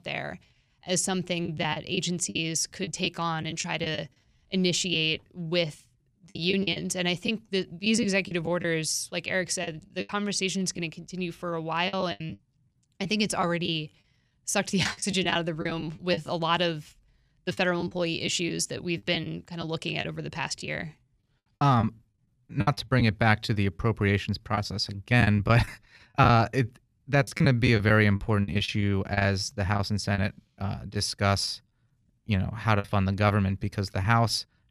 there. As something that agencies could take on and try to initiate with the unions. And I think that these executive orders, like Eric said, the conversation is going to continue for a while. And I think it's already sucked the oxygen out of the room with a lot of the federal employee issues that we've been kind of looking at over the past year. Um, not to bring it back to the appropriations process again, but uh, it, that's going to be a very important issue as the House and Senate. Uh, discuss, you know, how to fund the government because the House